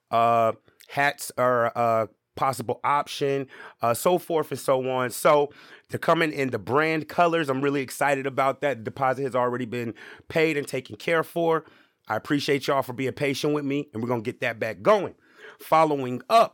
Uh, hats are a possible option uh, so forth and so on so to come in the brand colors I'm really excited about that the deposit has already been paid and taken care for. I appreciate y'all for being patient with me and we're going to get that back going. Following